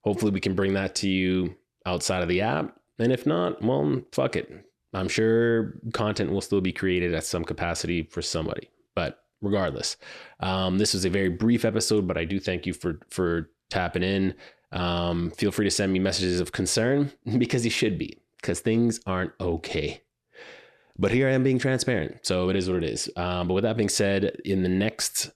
hopefully, we can bring that to you outside of the app. And if not, well, fuck it. I'm sure content will still be created at some capacity for somebody. But regardless, um, this was a very brief episode. But I do thank you for for tapping in. Um, feel free to send me messages of concern because you should be because things aren't okay but here i am being transparent so it is what it is um, but with that being said in the next